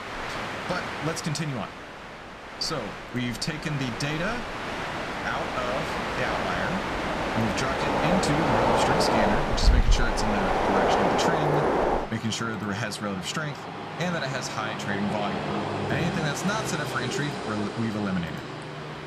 But let's continue on. So we've taken the data out of the outlier. And we've dropped it into the relative strength scanner, which is making sure it's in the direction of the trend, making sure that it has relative strength, and that it has high trading volume. And anything that's not set up for entry, we've eliminated.